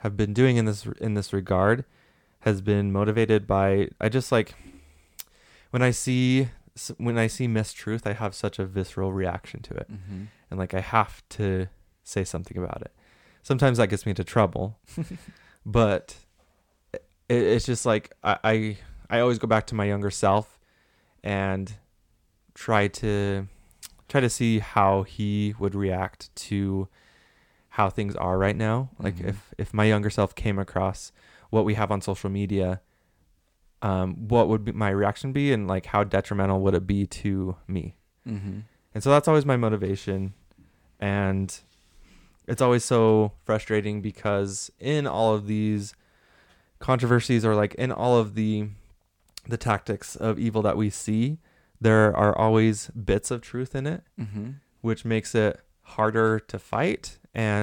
have been doing in this in this regard, has been motivated by. I just like when I see when I see mistruth, I have such a visceral reaction to it, mm-hmm. and like I have to say something about it. Sometimes that gets me into trouble, but it, it's just like I, I I always go back to my younger self and try to. Try to see how he would react to how things are right now. Mm-hmm. like if if my younger self came across what we have on social media, um, what would my reaction be and like how detrimental would it be to me? Mm-hmm. And so that's always my motivation. and it's always so frustrating because in all of these controversies or like in all of the the tactics of evil that we see. There are always bits of truth in it, mm-hmm. which makes it harder to fight